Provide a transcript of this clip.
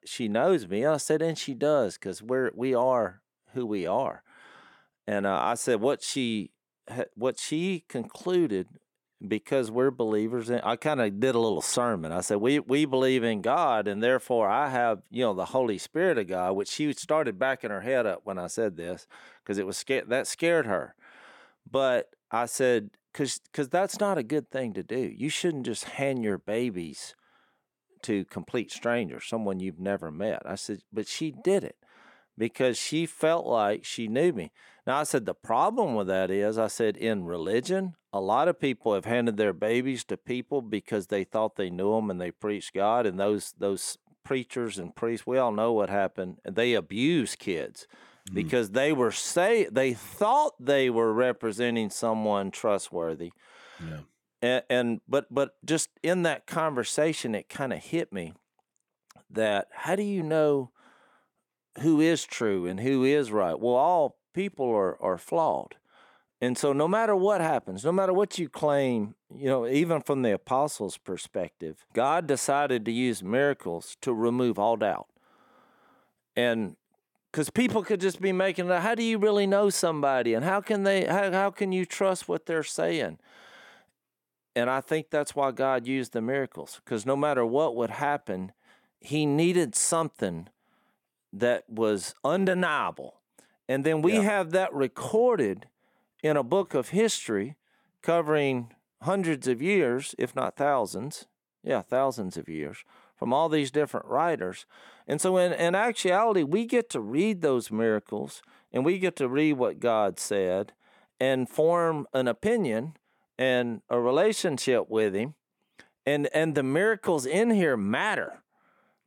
she knows me i said and she does because we're we are who we are and uh, i said what she what she concluded because we're believers, in, I kind of did a little sermon. I said we we believe in God, and therefore I have you know the Holy Spirit of God. Which she started backing her head up when I said this because it was scared, that scared her. But I said because because that's not a good thing to do. You shouldn't just hand your babies to complete strangers, someone you've never met. I said, but she did it because she felt like she knew me. Now I said the problem with that is I said in religion. A lot of people have handed their babies to people because they thought they knew them and they preached God. and those, those preachers and priests, we all know what happened. they abuse kids mm-hmm. because they were say, they thought they were representing someone trustworthy. Yeah. And, and, but, but just in that conversation, it kind of hit me that how do you know who is true and who is right? Well, all people are, are flawed. And so, no matter what happens, no matter what you claim, you know, even from the apostles' perspective, God decided to use miracles to remove all doubt. And because people could just be making it how do you really know somebody? And how can they, how, how can you trust what they're saying? And I think that's why God used the miracles, because no matter what would happen, he needed something that was undeniable. And then we yeah. have that recorded in a book of history covering hundreds of years if not thousands yeah thousands of years from all these different writers and so in, in actuality we get to read those miracles and we get to read what god said and form an opinion and a relationship with him and and the miracles in here matter